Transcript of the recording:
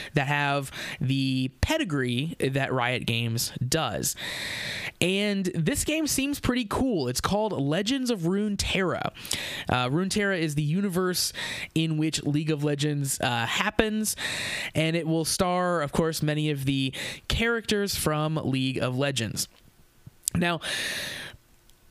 That have the pedigree that Riot Games does. And this game seems pretty cool. It's called Legends of Rune Terra. Uh, Rune is the universe in which League of Legends uh, happens, and it will star, of course, many of the characters from League of Legends. Now,